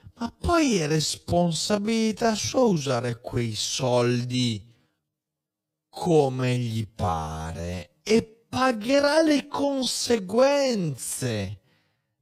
ma poi è responsabilità sua usare quei soldi come gli pare e pagherà le conseguenze.